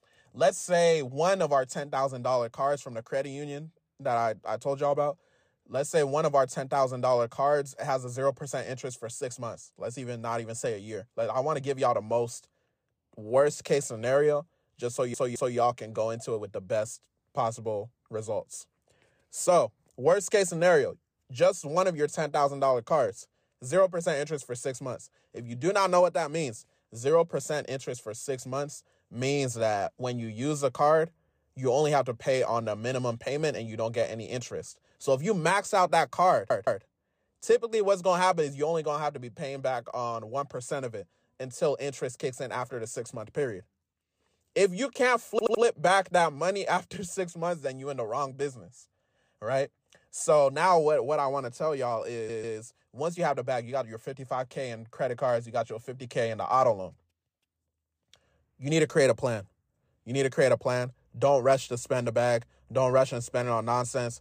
Let's say one of our ten thousand dollar cards from the credit union that I, I told y'all about. Let's say one of our ten thousand dollar cards has a zero percent interest for six months. Let's even not even say a year. Like I want to give y'all the most worst case scenario, just so y'all can go into it with the best possible results. So worst case scenario, just one of your $10,000 cards, 0% interest for six months. If you do not know what that means, 0% interest for six months means that when you use a card, you only have to pay on the minimum payment and you don't get any interest. So if you max out that card, typically what's going to happen is you're only going to have to be paying back on 1% of it until interest kicks in after the six month period. If you can't flip back that money after six months, then you're in the wrong business, right? So, now what, what I wanna tell y'all is once you have the bag, you got your 55K in credit cards, you got your 50K in the auto loan. You need to create a plan. You need to create a plan. Don't rush to spend the bag. Don't rush and spend it on nonsense.